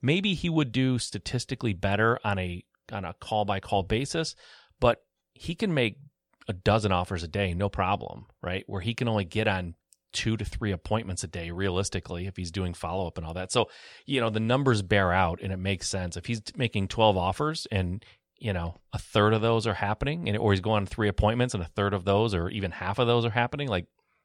maybe he would do statistically better on a on a call by call basis, but he can make a dozen offers a day, no problem, right? Where he can only get on two to three appointments a day realistically if he's doing follow up and all that. So, you know, the numbers bear out and it makes sense. If he's making twelve offers and, you know, a third of those are happening, and or he's going on three appointments and a third of those or even half of those are happening, like